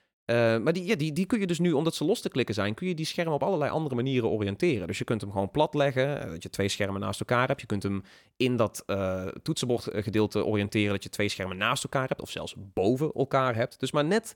Uh, maar die, ja, die, die kun je dus nu, omdat ze los te klikken zijn, kun je die schermen op allerlei andere manieren oriënteren. Dus je kunt hem gewoon plat leggen, uh, dat je twee schermen naast elkaar hebt. Je kunt hem in dat uh, toetsenbordgedeelte oriënteren, dat je twee schermen naast elkaar hebt of zelfs boven elkaar hebt. Dus maar net